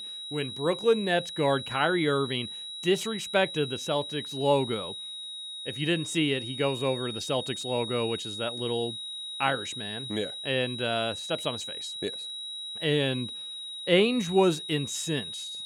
when Brooklyn Nets guard Kyrie Irving disrespected the Celtics logo. If you didn't see it, he goes over to the Celtics logo, which is that little Irishman yeah. and uh, steps on his face. Yes. And Ainge was incensed